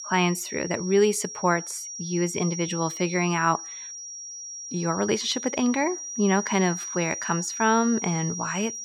clients through that really supports you as individual figuring out your relationship with anger, you know, kind of where it comes from and why it's